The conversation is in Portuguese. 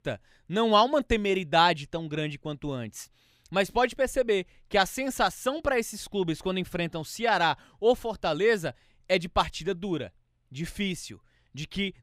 não há uma temeridade tão grande quanto antes. Mas pode perceber que a sensação para esses clubes quando enfrentam Ceará ou Fortaleza é de partida dura, difícil, de que